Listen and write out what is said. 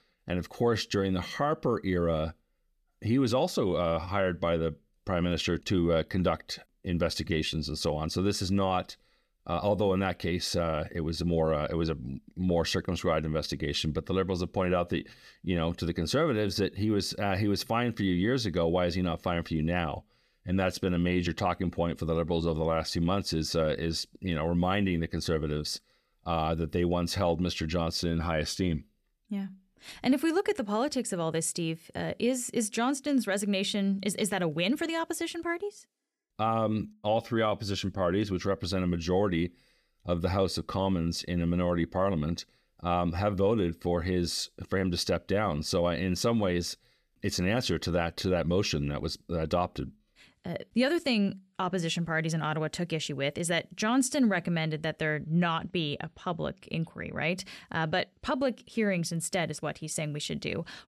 And of course, during the Harper era, he was also uh, hired by the prime minister to uh, conduct investigations and so on. So this is not, uh, although in that case, uh, it was a more, uh, it was a more circumscribed investigation, but the liberals have pointed out that, you know, to the conservatives that he was, uh, he was fine for you years ago. Why is he not fine for you now? And that's been a major talking point for the liberals over the last few months is, uh, is, you know, reminding the conservatives uh, that they once held Mr. Johnson in high esteem. Yeah. And if we look at the politics of all this, Steve, uh, is is Johnston's resignation is, is that a win for the opposition parties? Um, all three opposition parties, which represent a majority of the House of Commons in a minority Parliament, um, have voted for his for him to step down. So, I, in some ways, it's an answer to that to that motion that was adopted. Uh, the other thing opposition parties in Ottawa took issue with is that Johnston recommended that there not be a public inquiry, right? Uh, but public hearings instead is what he's saying we should do.